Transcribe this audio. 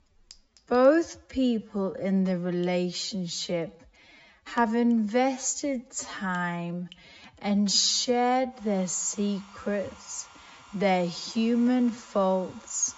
Both people in the relationship. Have invested time and shared their secrets, their human faults,